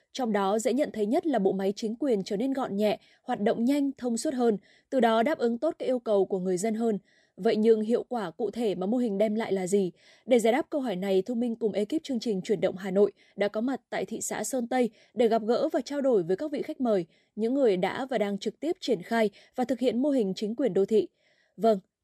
trong đó dễ nhận thấy nhất là bộ máy chính quyền trở nên gọn nhẹ, hoạt động nhanh, thông suốt hơn, từ đó đáp ứng tốt các yêu cầu của người dân hơn vậy nhưng hiệu quả cụ thể mà mô hình đem lại là gì? để giải đáp câu hỏi này, thu minh cùng ekip chương trình chuyển động hà nội đã có mặt tại thị xã sơn tây để gặp gỡ và trao đổi với các vị khách mời những người đã và đang trực tiếp triển khai và thực hiện mô hình chính quyền đô thị. Vâng,